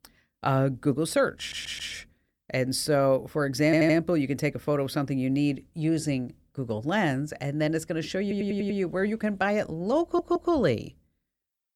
Uh, Google Search. And so, for example, you can take a photo of something you need using Google Lens, and then it's going to show you where you can buy it locally